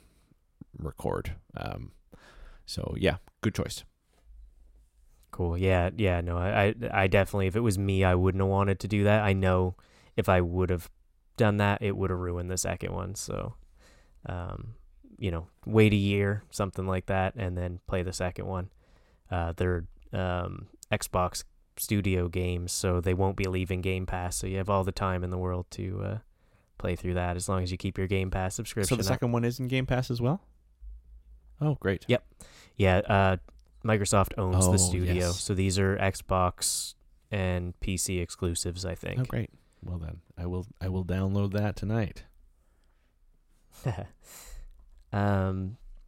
record. Um, so yeah, good choice. Cool. Yeah. Yeah. No. I. I definitely. If it was me, I wouldn't have wanted to do that. I know. If I would have done that, it would have ruined the second one. So. Um. You know, wait a year, something like that, and then play the second one. Uh, they're um, Xbox Studio games, so they won't be leaving Game Pass. So you have all the time in the world to uh, play through that, as long as you keep your Game Pass subscription. So the up. second one is in Game Pass as well. Oh, great! Yep, yeah. Uh, Microsoft owns oh, the studio, yes. so these are Xbox and PC exclusives, I think. Oh, great! Well then, I will I will download that tonight. Um